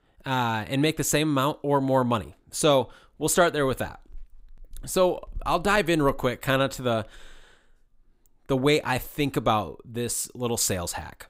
and make the same amount or more money so we'll start there with that so i'll dive in real quick kind of to the the way i think about this little sales hack